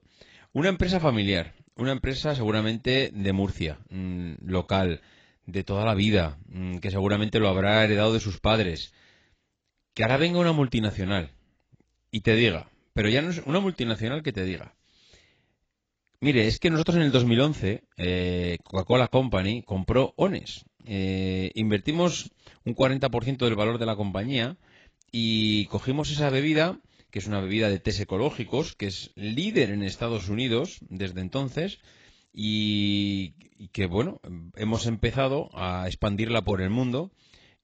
Una empresa familiar, una empresa seguramente de Murcia, local, de toda la vida, que seguramente lo habrá heredado de sus padres, que ahora venga una multinacional. Y te diga, pero ya no es una multinacional que te diga. Mire, es que nosotros en el 2011, eh, Coca-Cola Company compró ONES. Eh, invertimos un 40% del valor de la compañía y cogimos esa bebida, que es una bebida de tés ecológicos, que es líder en Estados Unidos desde entonces. Y, y que, bueno, hemos empezado a expandirla por el mundo